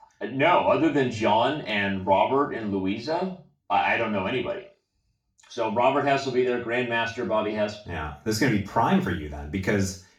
Uh, no, other than John and Robert and Louisa? I, I don't know anybody. So Robert Hess will be there. Grandmaster Bobby Hess. Yeah, that's gonna be prime for you then because